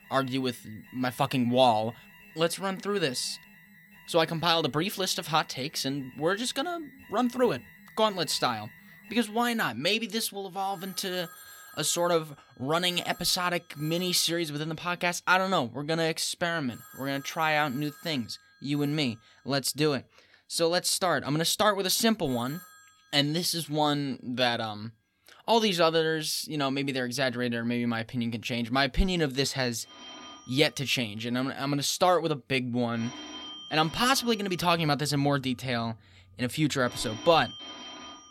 Argue with my fucking wall. Let's run through this. So I compiled a brief list of hot takes and we're just gonna run through it, gauntlet style. Because why not? Maybe this will evolve into a sort of running episodic mini series within the podcast. I don't know. We're gonna experiment. We're gonna try out new things. You and me. Let's do it. So let's start. I'm gonna start with a simple one. And this is one that, um, all these others, you know, maybe they're exaggerated or maybe my opinion can change. My opinion of this has. Yet to change, and I'm, I'm gonna start with a big one. And I'm possibly gonna be talking about this in more detail in a future episode. But